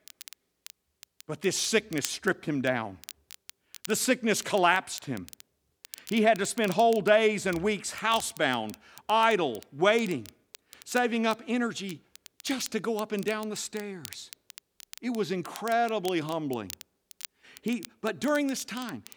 But this sickness stripped him down. The sickness collapsed him. He had to spend whole days and weeks housebound, idle, waiting, saving up energy just to go up and down the stairs. It was incredibly humbling. He, but during this time,